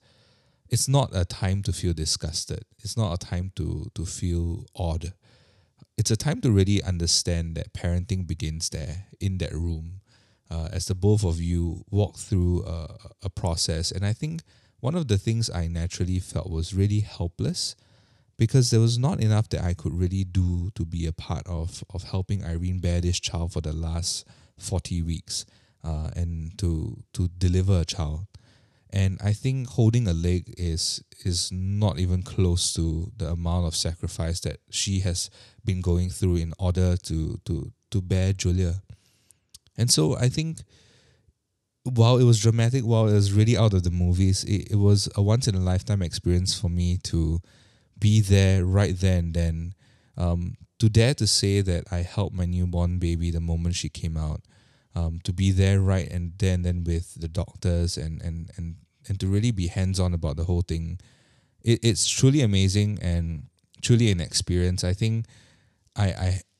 It's not a time to feel disgusted, it's not a time to, to feel odd. It's a time to really understand that parenting begins there in that room. Uh, as the both of you walk through uh, a process, and I think one of the things I naturally felt was really helpless, because there was not enough that I could really do to be a part of, of helping Irene bear this child for the last forty weeks, uh, and to to deliver a child, and I think holding a leg is is not even close to the amount of sacrifice that she has been going through in order to to to bear Julia. And so I think while it was dramatic, while it was really out of the movies, it, it was a once in a lifetime experience for me to be there right then and then, um, to dare to say that I helped my newborn baby the moment she came out, um, to be there right and then then with the doctors and, and, and, and to really be hands on about the whole thing. It, it's truly amazing and truly an experience. I think I. I